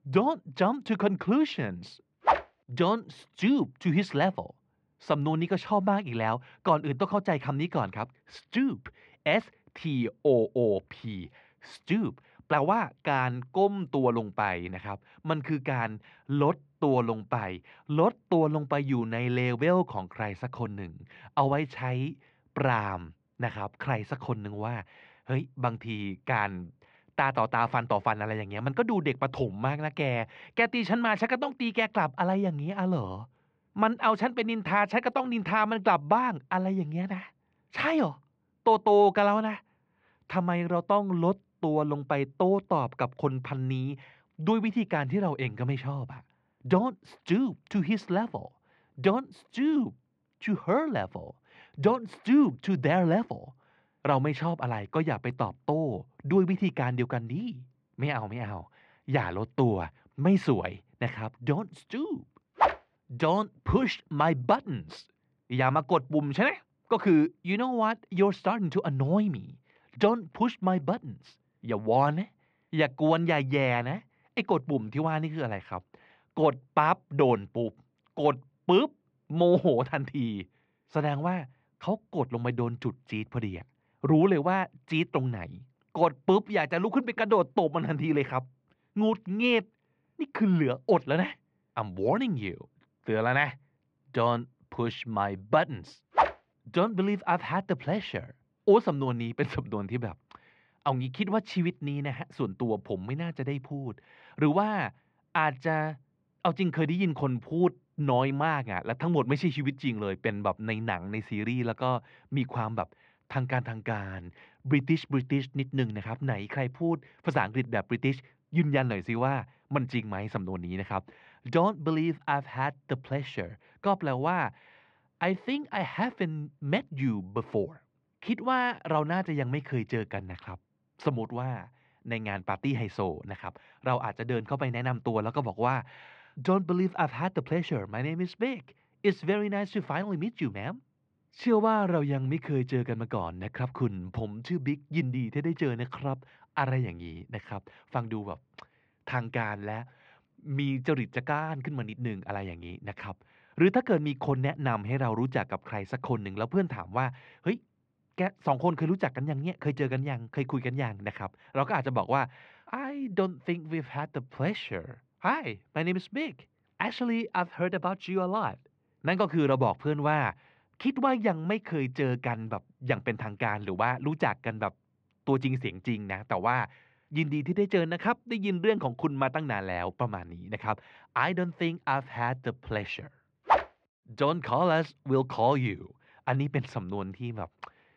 Don't jump to conclusions Don't stoop to his level สำนวนนี้ก็ชอบมากอีกแล้วก่อนอื่นต้องเข้าใจคำนี้ก่อนครับ STOOP S T O O P STOOP แปลว่าการก้มตัวลงไปนะครับมันคือการลดตัวลงไปลดตัวลงไปอยู่ในเลเวลของใครสักคนหนึ่งเอาไว้ใช้ปรามนะครับใครสักคนหนึ่งว่าเฮ้ย hey, บางทีการตาต่อตาฟันต่อฟันอะไรอย่างเงี้ยมันก็ดูเด็กประถมมากนะแกแกตีฉันมาฉันก็ต้องตีแกกลับอะไรอย่างเงี้ยอรอมันเอาฉันเป็นนินทาฉันก็ต้องนินทามันกลับบ้างอะไรอย่างเงี้ยนะใช่เหรอโตๆกันแล้วนะทําไมเราต้องลดตัวลงไปโต้ตอบกับคนพันนี้ด้วยวิธีการที่เราเองก็ไม่ชอบอ่ะ Don't stoop to his level Don't stoop to her level Don't stoop to their level เราไม่ชอบอะไรก็อย่าไปตอบโต้ด้วยวิธีการเดียวกันดีไม่เอาไม่เอาอย่าลดตัวไม่สวยนะครับ Don't stoop Don't push my buttons อย่ามากดปุ่มใช่ไหมก็คือ you know what you're starting to annoy me Don't push my buttons อย่าวอนนะอย่ากวนอย่าแย่นะไอ้กดปุ่มที่ว่านี่คืออะไรครับกดปั๊บโดนปุ๊บกดปึ๊บโมโหทันทีแสดงว่าเขากดลงไปโดนจุดจี๊ดพอดีรู้เลยว่าจี๊ดตรงไหนกดปึ๊บอยากจะลุกขึ้นไปกระโดดตบมันทันทีเลยครับงูดเงีดนี่คือเหลืออดแล้วนะ I'm warning you เหลือแล้วนะ Don't push my buttonsDon't believe I've had the pleasure โอ้สำนวนนี้เป็นสำนวนที่แบบเอางี้คิดว่าชีวติตนี้นะฮะส่วนตัวผมไม่น่าจะได้พูดหรือว่าอาจจะเอาจริงเคยได้ยินคนพูดน้อยมากอะ่ะและทั้งหมดไม่ใช่ชีวิตจริงเลยเป็นแบบในหนังในซีรีส์แล้วก็มีความแบบทางการทางการ British-British นิดนึงนะครับไหนใครพูดภาษาอังกฤษแบบ British ยืนยันหน่อยสิว่ามันจริงไหมสำนวนนี้นะครับ don't believe I've had the pleasure กแ็แปลว่า I think I haven't met you before คิดว่าเราน่าจะยังไม่เคยเจอกันนะครับสมมุติว่าในงานปาร์ตี้ไฮโซนะครับเราอาจจะเดินเข้าไปแนะนำตัวแล้วก็บอกว่า don't believe I've had the pleasure my name is big it's very nice to finally meet you ma'am เชื่อว่าเรายังไม่เคยเจอกันมาก่อนนะครับคุณผมชื่อบิ๊กยินดีที่ได้เจอนะครับอะไรอย่างนี้นะครับฟังดูแบบทางการและมีจริตจก้านขึ้นมานิดนึงอะไรอย่างนี้นะครับหรือถ้าเกิดมีคนแนะนำให้เรารู้จักกับใครสักคนหนึ่งแล้วเพื่อนถามว่าเฮ้ยแกสองคนเคยรู้จักกันอย่างเนี่ยเคยเจอกันอย่างเคยคุยกันอย่างนะครับเราก็อาจจะบอกว่า I don't think we've had the pleasure Hi my name is Mick actually I've heard about you a lot นั่นก็คือเราบอกเพื่อนว่าคิดว่ายังไม่เคยเจอกันแบบอย่างเป็นทางการหรือว่ารู้จักกันแบบตัวจริงเสียงจริงนะแต่ว่ายินดีที่ได้เจอนะครับได้ยินเรื่องของคุณมาตั้งนานแล้วประมาณนี้นะครับ I don't think I've had the pleasure Don't call us we'll call you อันนี้เป็นสำนวนที่แบบ